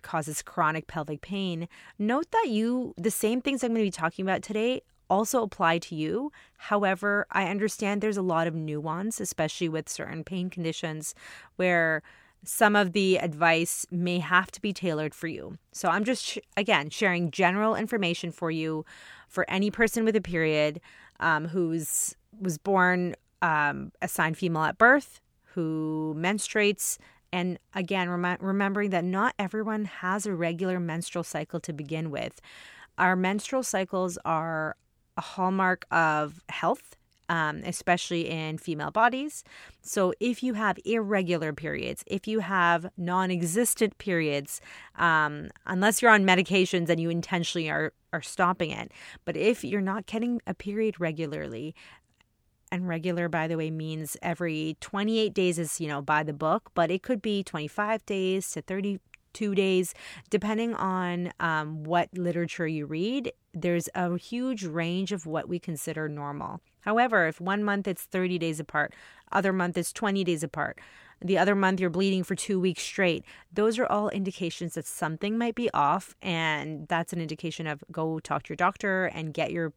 causes chronic pelvic pain note that you the same things i'm going to be talking about today also apply to you however i understand there's a lot of nuance especially with certain pain conditions where some of the advice may have to be tailored for you so i'm just sh- again sharing general information for you for any person with a period um, who was born um, assigned female at birth who menstruates and again rem- remembering that not everyone has a regular menstrual cycle to begin with our menstrual cycles are a hallmark of health um, especially in female bodies, so if you have irregular periods, if you have non-existent periods, um, unless you're on medications and you intentionally are are stopping it, but if you're not getting a period regularly and regular by the way means every twenty eight days is you know by the book, but it could be twenty five days to thirty two days depending on um, what literature you read, there's a huge range of what we consider normal. However, if one month it's 30 days apart, other month it's 20 days apart, the other month you're bleeding for two weeks straight, those are all indications that something might be off. And that's an indication of go talk to your doctor and get your